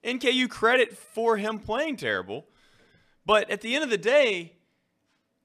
NKU credit for him playing terrible. But at the end of the day,